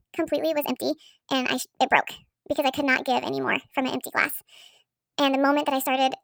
completely was empty and I sh- it broke because I could not give anymore from an empty glass. And the moment that I started